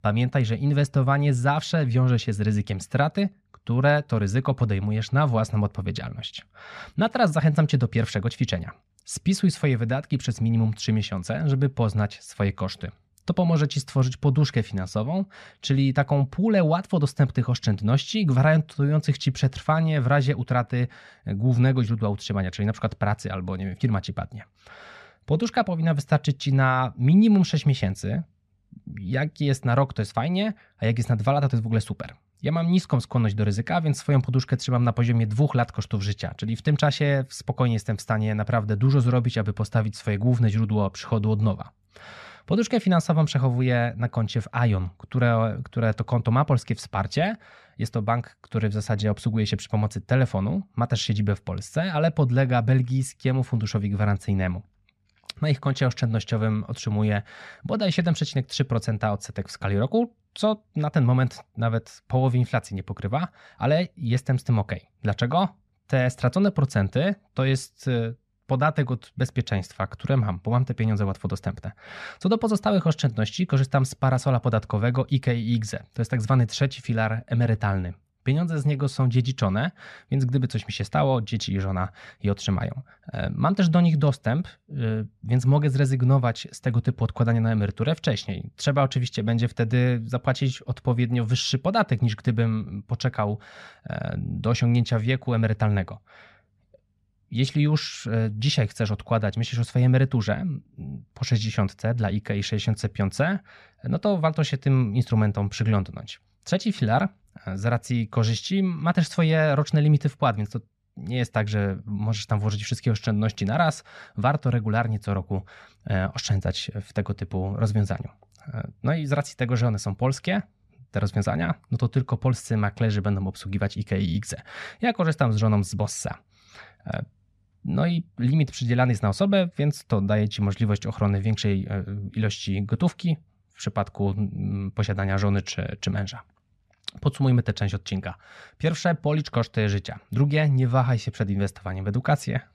pamiętaj, że inwestowanie zawsze wiąże się z ryzykiem straty, które to ryzyko podejmujesz na własną odpowiedzialność. Na no teraz zachęcam Cię do pierwszego ćwiczenia: spisuj swoje wydatki przez minimum 3 miesiące, żeby poznać swoje koszty to pomoże Ci stworzyć poduszkę finansową, czyli taką pulę łatwo dostępnych oszczędności gwarantujących Ci przetrwanie w razie utraty głównego źródła utrzymania, czyli np. pracy albo nie wiem, firma Ci padnie. Poduszka powinna wystarczyć Ci na minimum 6 miesięcy. Jak jest na rok to jest fajnie, a jak jest na dwa lata to jest w ogóle super. Ja mam niską skłonność do ryzyka, więc swoją poduszkę trzymam na poziomie dwóch lat kosztów życia, czyli w tym czasie spokojnie jestem w stanie naprawdę dużo zrobić, aby postawić swoje główne źródło przychodu od nowa. Poduszkę finansową przechowuję na koncie w ION, które, które to konto ma polskie wsparcie. Jest to bank, który w zasadzie obsługuje się przy pomocy telefonu. Ma też siedzibę w Polsce, ale podlega Belgijskiemu Funduszowi Gwarancyjnemu. Na ich koncie oszczędnościowym otrzymuje bodaj 7,3% odsetek w skali roku, co na ten moment nawet połowy inflacji nie pokrywa, ale jestem z tym ok. Dlaczego? Te stracone procenty to jest podatek od bezpieczeństwa, które mam, bo mam te pieniądze łatwo dostępne. Co do pozostałych oszczędności korzystam z parasola podatkowego i IGZE. to jest tak zwany trzeci filar emerytalny. Pieniądze z niego są dziedziczone, więc gdyby coś mi się stało, dzieci i żona je otrzymają. Mam też do nich dostęp, więc mogę zrezygnować z tego typu odkładania na emeryturę wcześniej. Trzeba oczywiście będzie wtedy zapłacić odpowiednio wyższy podatek niż gdybym poczekał do osiągnięcia wieku emerytalnego. Jeśli już dzisiaj chcesz odkładać, myślisz o swojej emeryturze po 60C dla IK i 65C, no to warto się tym instrumentom przyglądnąć. Trzeci filar z racji korzyści ma też swoje roczne limity wpłat, więc to nie jest tak, że możesz tam włożyć wszystkie oszczędności na raz. Warto regularnie co roku oszczędzać w tego typu rozwiązaniu. No i z racji tego, że one są polskie, te rozwiązania, no to tylko polscy maklerzy będą obsługiwać Ikea i IGZ-e. Ja korzystam z żoną z Bosse. No, i limit przydzielany jest na osobę, więc to daje Ci możliwość ochrony większej ilości gotówki w przypadku posiadania żony czy, czy męża. Podsumujmy tę część odcinka. Pierwsze, policz koszty życia. Drugie, nie wahaj się przed inwestowaniem w edukację.